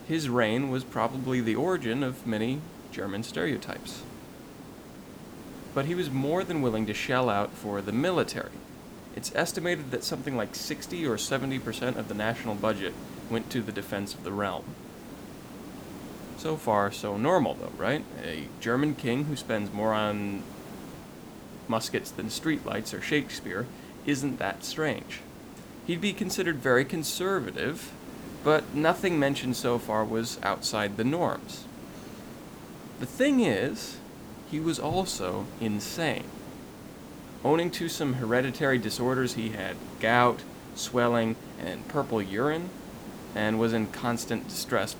His reign was probably the origin of many German stereotypes. But he was more than willing to shell out for the military. It's estimated that something like 60 or 70 percent of the national budget went to the defense of the realm. So far, so normal, though, right? A German king who spends more on muskets than streetlights or Shakespeare isn't that strange. He'd be considered very conservative, but nothing mentioned so far was outside the norms. The thing is, he was also insane. Owing to some hereditary disorders, he had gout, swelling, and purple urine, and was in constant distress